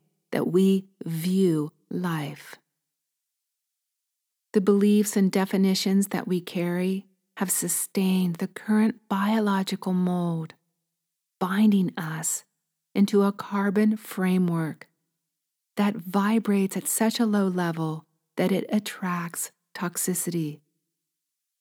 That we view life. The beliefs and definitions that we carry have sustained the current biological mold, binding us into a carbon framework that vibrates at such a low level that it attracts toxicity.